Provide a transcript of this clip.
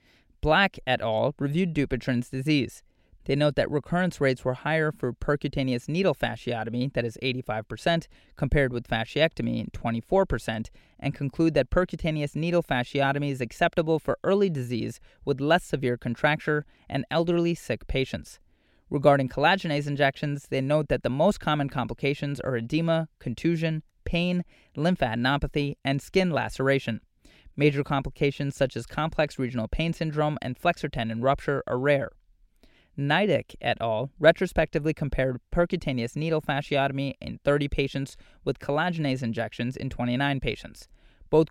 Black et al. reviewed Dupuytren's disease. They note that recurrence rates were higher for percutaneous needle fasciotomy, that is 85%, compared with fasciectomy, 24%, and conclude that percutaneous needle fasciotomy is acceptable for early disease with less severe contracture and elderly sick patients. Regarding collagenase injections, they note that the most common complications are edema, contusion, pain, lymphadenopathy, and skin laceration. Major complications such as complex regional pain syndrome and flexor tendon rupture are rare. Nydick et al. retrospectively compared percutaneous needle fasciotomy in 30 patients with collagenase injections in 29 patients. Both